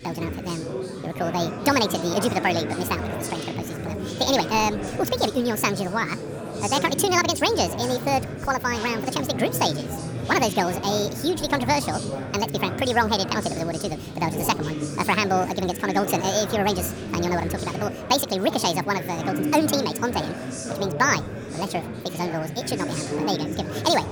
Belgian outfit. Then you recall they dominated the Jupiter Pro League, but missed out because of the strange kind of postseason playoff. Anyway, um, oh, speaking of Union saint gilois uh, they're currently two nil up against Rangers in the third qualifying round for the Champions League group stages. One of those goals, a hugely controversial and, let's be frank, pretty wrong-headed penalty that was awarded to the The Belgians, the second one uh, for a handball given against Connor Goldson. Uh, if you're a Rangers and you'll know what i'm talking about the ball basically ricochets off one of uh, goldson's own teammates onto him which means by the letter of fifa's own laws it should not be a handball but there you go it was given anyway